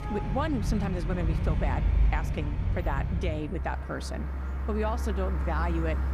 one sometimes as women, we feel bad asking for that day with that person, but we also don't value it